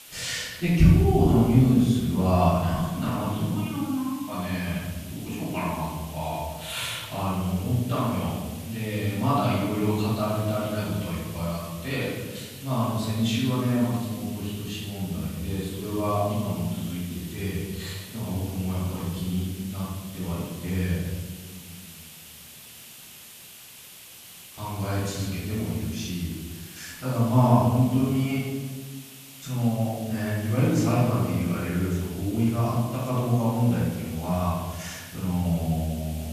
。で、今日のニュースは、なんだろう、ま、いろいろなんかね、どうしようかな、とか、あの、思ったのよ。でまだいろいろ語り足りないことはいっぱいあってまああの先週はね松本人志問題でそれは今も続いててなんか僕もやっぱり気になってはいてうん考え続けてもいるしただまあ本当にそのねいわゆる裁判で言われるその合意があったかどうか問題っていうのはそのー。